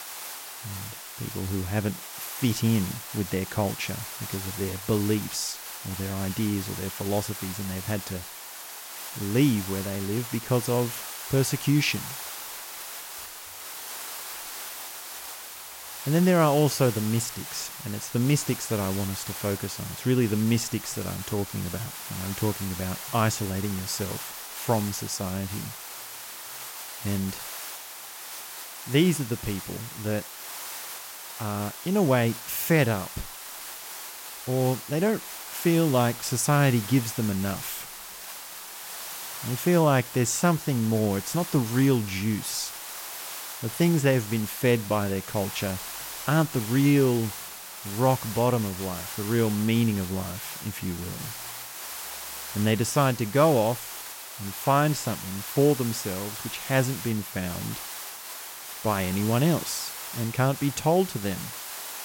and people who haven't fit in with their culture because of their beliefs or their ideas or their philosophies, and they've had to leave where they live because of persecution. And then there are also the mystics, and it's the mystics that I want us to focus on. It's really the mystics that I'm talking about when I'm talking about isolating yourself from society. And these are the people that are, in a way, fed up, or they don't feel like society gives them enough. They feel like there's something more. It's not the real juice. The things they've been fed by their culture aren't the real rock bottom of life, the real meaning of life, if you will. And they decide to go off. And find something for themselves which hasn't been found by anyone else and can't be told to them